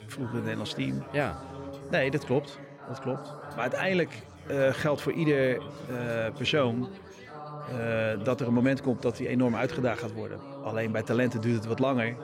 vroeger in het Nederlands team. Ja. Nee, dat klopt. dat klopt. Maar uiteindelijk uh, geldt voor ieder uh, persoon uh, dat er een moment komt dat hij enorm uitgedaagd gaat worden. Alleen bij talenten duurt het wat langer